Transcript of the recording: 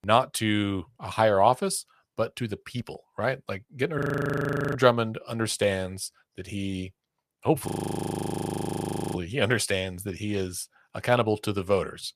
not to a higher office but to the people right like gettner drummond understands that he hopefully he understands that he is Accountable to the voters.